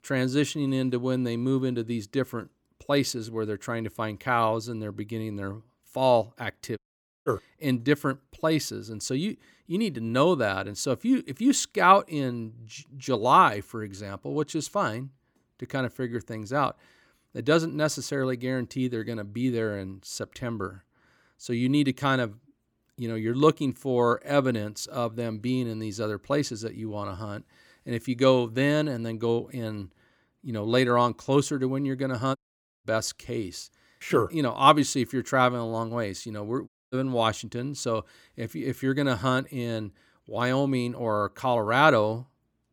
Transitioning into when they move into these different places where they're trying to find cows and they're beginning their fall activities, sure. In different places, and so you you need to know that. And so if you if you scout in J- July, for example, which is fine to kind of figure things out, it doesn't necessarily guarantee they're going to be there in September. So you need to kind of you know you're looking for evidence of them being in these other places that you want to hunt and if you go then and then go in you know later on closer to when you're going to hunt best case sure you know obviously if you're traveling a long ways you know we're, live in washington so if, you, if you're going to hunt in wyoming or colorado